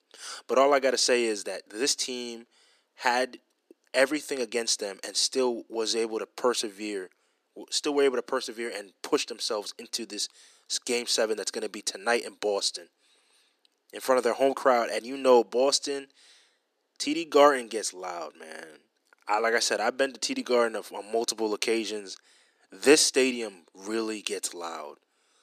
But all I got to say is that this team had everything against them and still was able to persevere still were able to persevere and push themselves into this game 7 that's going to be tonight in Boston in front of their home crowd and you know Boston TD Garden gets loud man I, like I said I've been to TD Garden of, on multiple occasions this stadium really gets loud